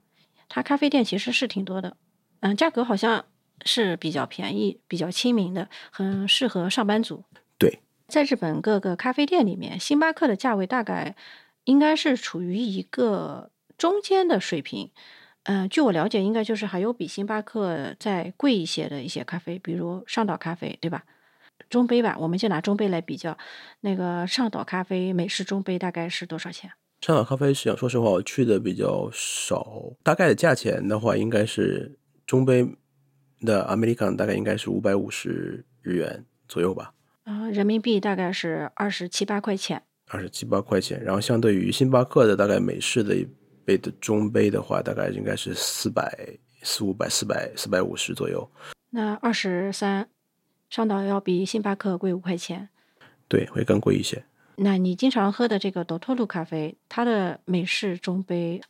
，它咖啡店其实是挺多的，嗯，价格好像。是比较便宜、比较亲民的，很适合上班族。对，在日本各个咖啡店里面，星巴克的价位大概应该是处于一个中间的水平。嗯、呃，据我了解，应该就是还有比星巴克再贵一些的一些咖啡，比如上岛咖啡，对吧？中杯吧，我们就拿中杯来比较。那个上岛咖啡美式中杯大概是多少钱？上岛咖啡，实际上说实话，我去的比较少。大概的价钱的话，应该是中杯。那 a m e r i c a n 大概应该是五百五十日元左右吧，啊，人民币大概是二十七八块钱，二十七八块钱。然后相对于星巴克的大概美式的一杯的中杯的话，大概应该是四百四五百四百四百五十左右。那二十三上岛要比星巴克贵五块钱，对，会更贵一些。那你经常喝的这个多特鲁咖啡，它的美式中杯